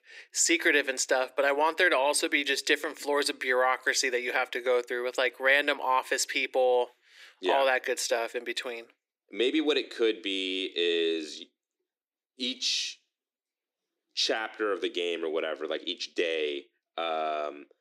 secretive and stuff, but I want there to also be just different floors of bureaucracy that you have to go through with like random office people, yeah. all that good stuff in between maybe what it could be is each chapter of the game or whatever like each day um